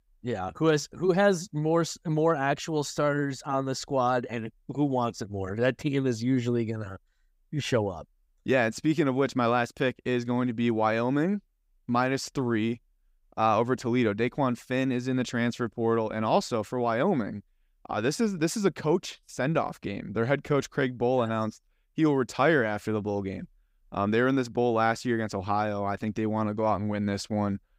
Yeah, who has who has more more actual starters on the squad and who wants it more? That team is usually going to you show up yeah and speaking of which my last pick is going to be Wyoming minus three uh, over Toledo Daquan Finn is in the transfer portal and also for Wyoming uh, this is this is a coach send-off game their head coach Craig Bull announced he will retire after the bowl game um, they were in this bowl last year against Ohio I think they want to go out and win this one